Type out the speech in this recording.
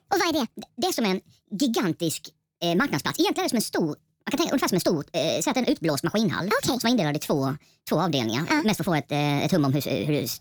Och Vad är det? det? Det som är en gigantisk Eh, marknadsplats. Egentligen är det som en stor, man kan tänka, ungefär som en stor, eh, så att det är en utblåst maskinhall, okay. som var indelad i två, två avdelningar. Uh-huh. Mest för att få ett, eh, ett hum om hur, hur